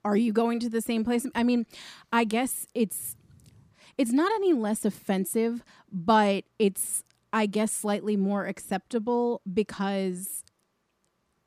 Are you going to the same place? I mean, I guess it's. It's not any less offensive, but it's I guess slightly more acceptable because